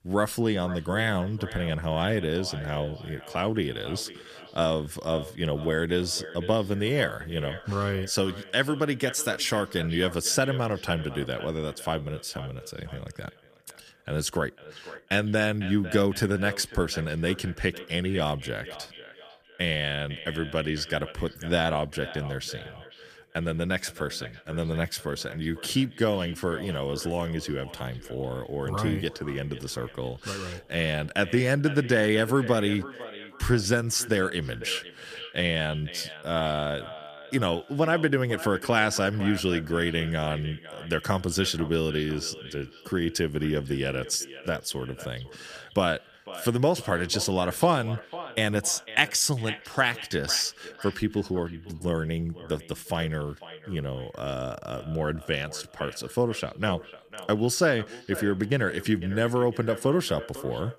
roughly on the ground, depending on how high it is and how you know, cloudy it is, of of you know where it is above in the air. You know, right. So everybody gets that shark, and you have a set amount of time to do that, whether that's five minutes, ten minutes, anything like that. And it's great. And then you go to the next person, and they can pick any object, and everybody's got to put that object in their scene and then the next person and then the next person and you keep going for you know as long as you have time for or until right. you get to the end of the circle right, right. and at the end of the day everybody presents their image and uh, you know when i've been doing it for a class i'm usually grading on their composition abilities the creativity of the edits that sort of thing but for the most part it's just a lot of fun and it's excellent practice for people who are learning the the finer, you know, uh, uh, more advanced parts of Photoshop. Now, I will say, if you're a beginner, if you've never opened up Photoshop before,